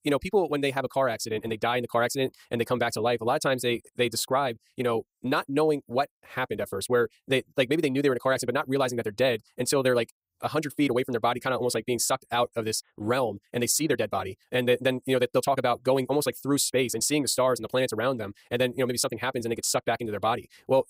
you know people when they have a car accident and they die in the car accident and they come back to life a lot of times they they describe you know not knowing what happened at first where they like maybe they knew they were in a car accident but not realizing that they're dead until they're like a hundred feet away from their body, kind of almost like being sucked out of this realm, and they see their dead body. And they, then you know that they'll talk about going almost like through space and seeing the stars and the planets around them. And then you know maybe something happens and they get sucked back into their body. Well,